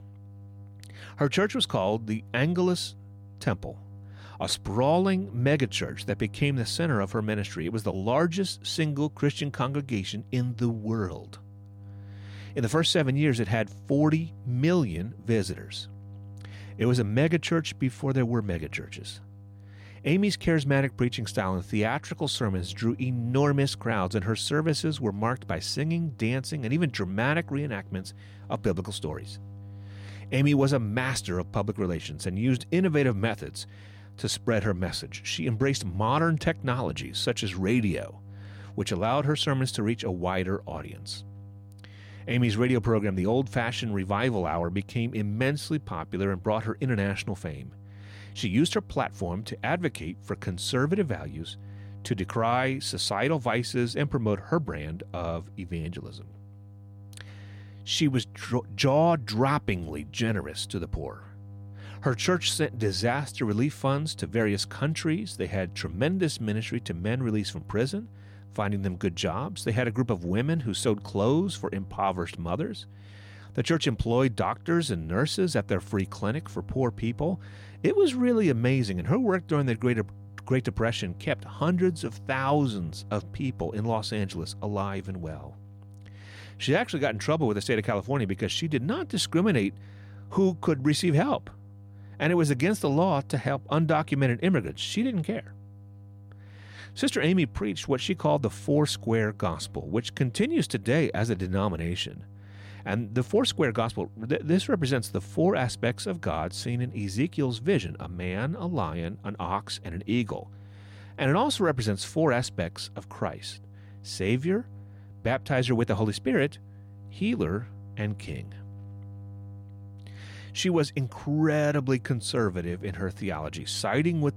Her church was called the Angelus Temple, a sprawling megachurch that became the center of her ministry. It was the largest single Christian congregation in the world. In the first seven years, it had 40 million visitors. It was a megachurch before there were megachurches. Amy's charismatic preaching style and theatrical sermons drew enormous crowds, and her services were marked by singing, dancing, and even dramatic reenactments of biblical stories. Amy was a master of public relations and used innovative methods to spread her message. She embraced modern technologies such as radio, which allowed her sermons to reach a wider audience. Amy's radio program, The Old Fashioned Revival Hour, became immensely popular and brought her international fame. She used her platform to advocate for conservative values, to decry societal vices, and promote her brand of evangelism. She was jaw droppingly generous to the poor. Her church sent disaster relief funds to various countries. They had tremendous ministry to men released from prison, finding them good jobs. They had a group of women who sewed clothes for impoverished mothers. The church employed doctors and nurses at their free clinic for poor people. It was really amazing and her work during the Great Depression kept hundreds of thousands of people in Los Angeles alive and well. She actually got in trouble with the state of California because she did not discriminate who could receive help, and it was against the law to help undocumented immigrants. She didn't care. Sister Amy preached what she called the four square gospel, which continues today as a denomination and the four square gospel this represents the four aspects of god seen in ezekiel's vision a man a lion an ox and an eagle and it also represents four aspects of christ savior baptizer with the holy spirit healer and king she was incredibly conservative in her theology siding